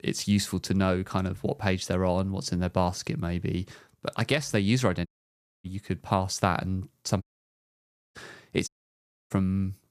It's useful to know kind of what page they're on, what's in their basket, maybe. But I guess their user identifier You could pass that and somehow it's from.